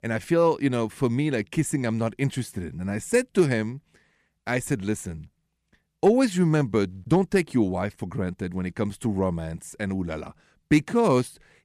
and I feel you know for me like kissing. I'm not interested in. And I said to him. I said, listen, always remember, don't take your wife for granted when it comes to romance and ulala. Because